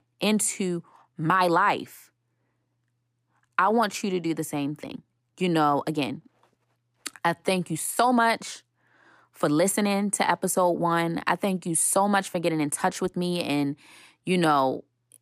into my life. I want you to do the same thing. You know, again. I thank you so much for listening to episode 1. I thank you so much for getting in touch with me and, you know,